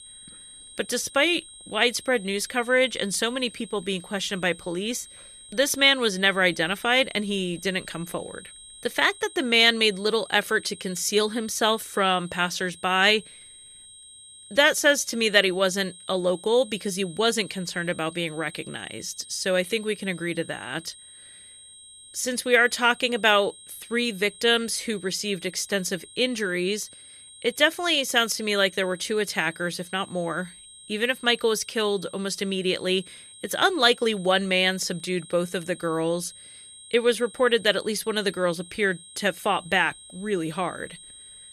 But despite widespread news coverage and so many people being questioned by police, this man was never identified and he didn't come forward. The fact that the man made little effort to conceal himself from passersby that says to me that he wasn't a local because he wasn't concerned about being recognized. So I think we can agree to that. Since we are talking about 3 victims who received extensive injuries, it definitely sounds to me like there were two attackers if not more. Even if Michael was killed almost immediately, it's unlikely one man subdued both of the girls. It was reported that at least one of the girls appeared to have fought back really hard.